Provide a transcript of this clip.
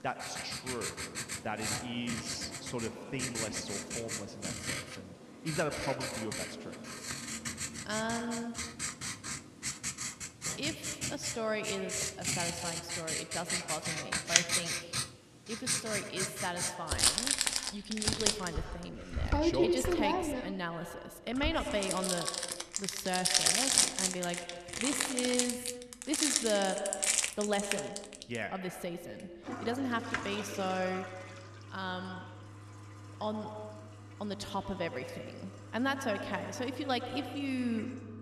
that's true, that it is sort of themeless or formless in that sense? And is that a problem for you if that's true? Um, if a story is a satisfying story it doesn't bother me but i think if a story is satisfying you can usually find a theme in there sure it just takes analysis it may not be on the the surface and be like this is this is the the lesson yeah. of this season it doesn't have to be so um on on the top of everything and that's okay so if you like if you